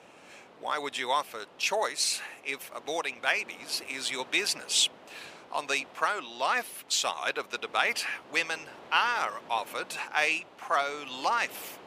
Why would you offer choice if aborting babies is your business? On the pro-life side of the debate, women are offered a pro-life